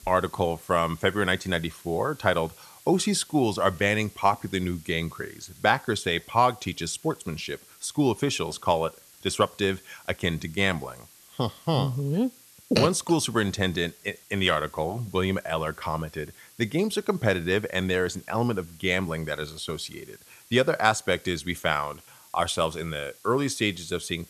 article from February 1994 titled "OC Schools Are Banning Popular New Game Craze." Backers say POG teaches sportsmanship. School officials call it. Disruptive, akin to gambling. Huh, huh. Mm-hmm. One school superintendent in, in the article, William Eller, commented The games are competitive and there is an element of gambling that is associated. The other aspect is we found ourselves in the early stages of seeing